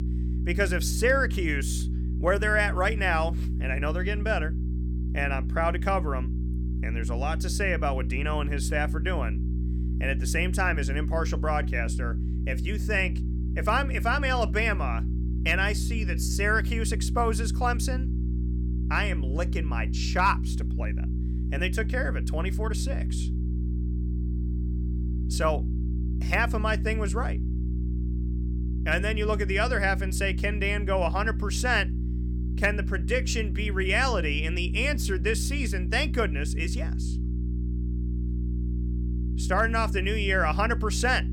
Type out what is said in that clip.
Because if Syracuse. Where they're at right now, and I know they're getting better, and I'm proud to cover them, and there's a lot to say about what Dino and his staff are doing, and at the same time, as an impartial broadcaster, if you think if I'm if I'm Alabama and I see that Syracuse exposes Clemson, I am licking my chops to play them, and they took care of it, 24 to six. So half of my thing was right, and then you look at the other half and say, can Dan go 100 percent? Can the prediction be reality? And the answer this season, thank goodness, is yes. Starting off the new year,